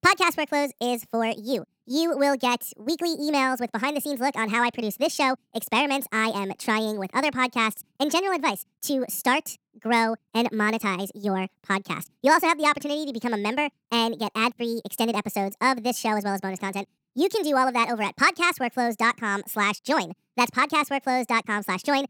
Podcast Workflows is for you. You will get weekly emails with behind the scenes look on how I produce this show, experiments I am trying with other podcasts, and general advice to start grow and monetize your podcast you'll also have the opportunity to become a member and get ad-free extended episodes of this show as well as bonus content you can do all of that over at podcastworkflows.com slash join that's podcastworkflows.com slash join